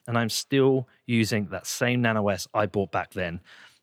and I'm still using that same Nano S I bought back then.